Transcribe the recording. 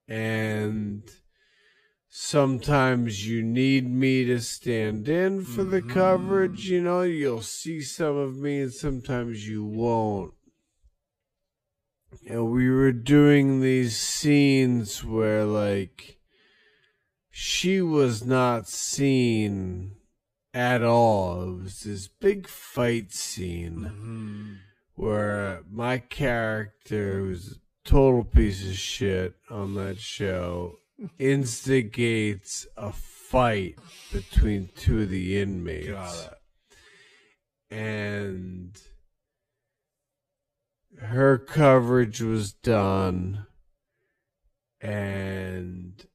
and sometimes you need me to stand in for the mm-hmm. coverage you know you'll see some of me and sometimes you won't and we were doing these scenes where like she was not seen at all. It was this big fight scene mm-hmm. where my character, who's a total piece of shit on that show, instigates a fight between two of the inmates. Got it. And her coverage was done and